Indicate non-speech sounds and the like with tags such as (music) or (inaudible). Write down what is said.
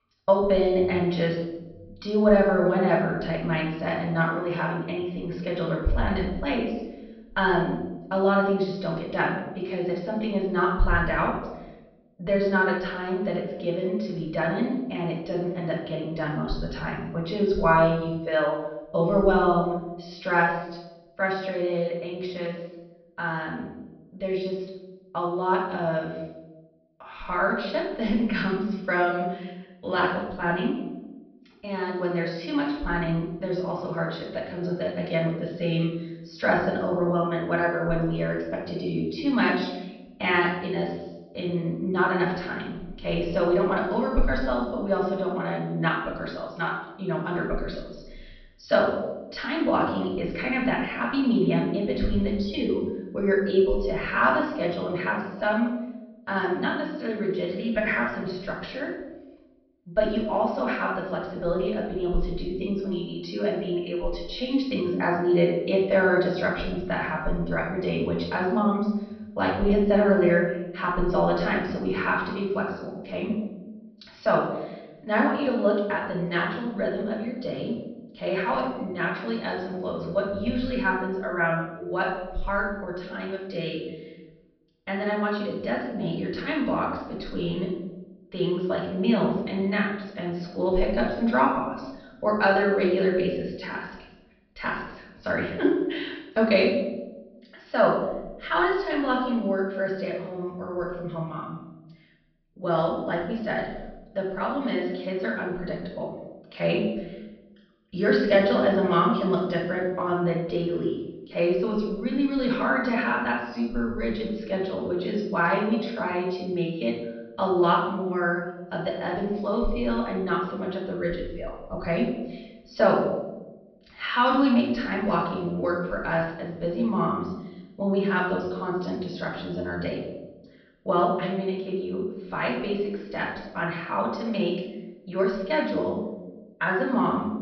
open and just do whatever, whenever type mindset, and not really having anything scheduled or planned in place, um, a lot of things just don't get done. Because if something is not planned out, there's not a time that it's given to be done in, and it doesn't end up getting done most of the time, which is why you feel overwhelmed, stressed, frustrated, anxious. Um, there's just a lot of hardship that comes from lack of planning. And when there's too much planning, there's also hardship that comes with it. Again, with the same stress and overwhelm and whatever. When we are expected to do too much, at, in us in not enough time. Okay, so we don't want to overbook ourselves, but we also don't want to not book ourselves, not you know underbook ourselves. So time blocking is kind of that happy medium in between the two, where you're able to have a schedule and have some, um, not necessarily rigidity, but have some structure. But you also have the flexibility of being able to do things when you need to and being able to change things as needed if there are disruptions that happen throughout your day, which, as moms, like we had said earlier, happens all the time. So we have to be flexible, okay? So now I want you to look at the natural rhythm of your day, okay? How it naturally ebbs and flows, what usually happens around what part or time of day. And then I want you to designate your time blocks between things like meals and naps and school pickups and drop-offs or other regular basis tasks tasks sorry (laughs) okay so how does time blocking work for a stay-at-home or work-from-home mom well like we said the problem is kids are unpredictable okay your schedule as a mom can look different on the daily okay so it's really really hard to have that super rigid schedule which is why we try to make it a lot more of the ebb and flow feel and not so much of the rigid feel. Okay. So, how do we make time blocking work for us as busy moms when we have those constant disruptions in our day? Well, I'm going to give you five basic steps on how to make your schedule as a mom